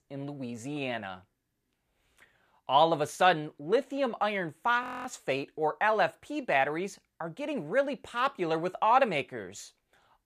in Louisiana. All of a sudden, lithium iron phosphate or LFP batteries are getting really popular with automakers.